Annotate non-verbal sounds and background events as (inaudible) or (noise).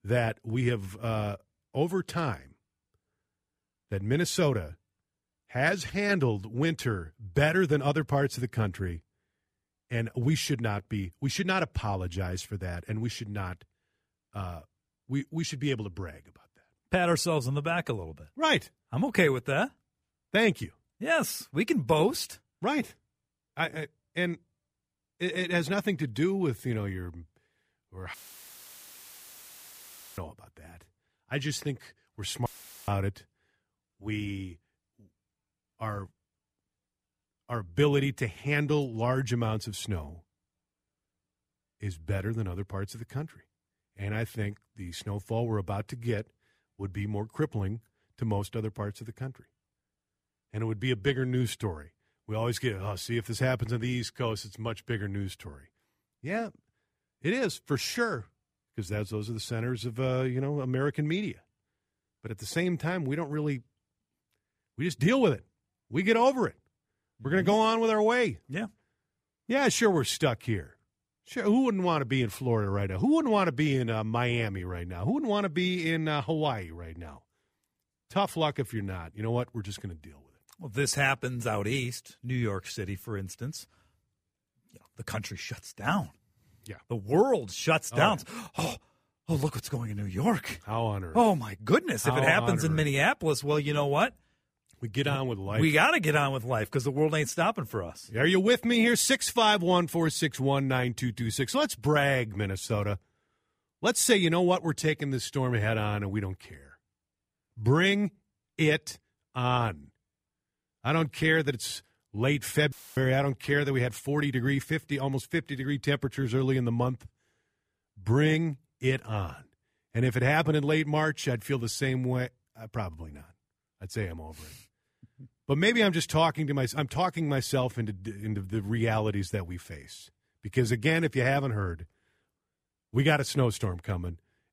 that we have, uh, over time, that Minnesota has handled winter better than other parts of the country. And we should not be. We should not apologize for that. And we should not. Uh, we we should be able to brag about that. Pat ourselves on the back a little bit. Right. I'm okay with that. Thank you. Yes. We can boast. Right. I, I and it, it has nothing to do with you know your we're heartier know about that. I just think we're smarter about it. We are. Our ability to handle large amounts of snow is better than other parts of the country, and I think the snowfall we're about to get would be more crippling to most other parts of the country, and it would be a bigger news story. We always get, oh, see if this happens on the East Coast, it's a much bigger news story. Yeah, it is for sure because those are the centers of uh, you know American media. But at the same time, we don't really we just deal with it. We get over it. We're gonna go on with our way. yeah? Yeah, sure we're stuck here. Sure, who wouldn't want to be in Florida right now? Who wouldn't want to be in uh, Miami right now? Who wouldn't want to be in uh, Hawaii right now? Tough luck if you're not. you know what? We're just gonna deal with it. Well this happens out east, New York City, for instance. Yeah, the country shuts down. Yeah, the world shuts oh, down. Yeah. Oh oh, look what's going on in New York. How on earth. Oh my goodness, How if it happens in earth. Minneapolis, well you know what? We get on with life. We got to get on with life because the world ain't stopping for us. Are you with me here? Six five one four six one nine two two six. Let's brag, Minnesota. Let's say you know what—we're taking this storm ahead on, and we don't care. Bring it on. I don't care that it's late February. I don't care that we had forty degree, fifty, almost fifty degree temperatures early in the month. Bring it on. And if it happened in late March, I'd feel the same way. Probably not. I'd say I'm over it. (laughs) But maybe I'm just talking to myself. I'm talking myself into, into the realities that we face. Because, again, if you haven't heard, we got a snowstorm coming,